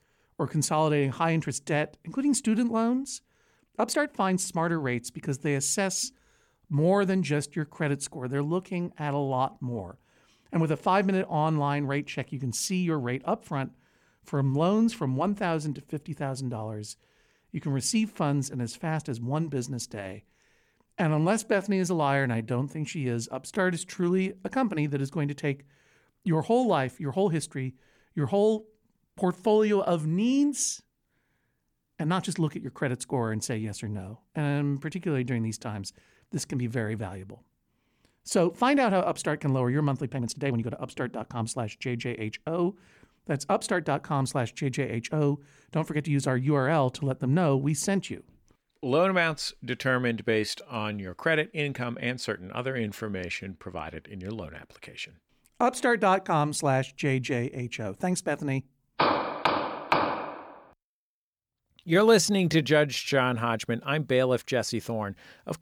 or consolidating high interest debt, including student loans, Upstart finds smarter rates because they assess more than just your credit score. They're looking at a lot more. And with a five minute online rate check, you can see your rate upfront from loans from $1,000 to $50,000. You can receive funds in as fast as one business day. And unless Bethany is a liar, and I don't think she is, Upstart is truly a company that is going to take your whole life, your whole history, your whole portfolio of needs, and not just look at your credit score and say yes or no. And particularly during these times. This can be very valuable. So find out how Upstart can lower your monthly payments today when you go to upstart.com slash JJHO. That's upstart.com slash JJHO. Don't forget to use our URL to let them know we sent you. Loan amounts determined based on your credit, income, and certain other information provided in your loan application. Upstart.com slash JJHO. Thanks, Bethany. You're listening to Judge John Hodgman. I'm bailiff Jesse Thorne. Of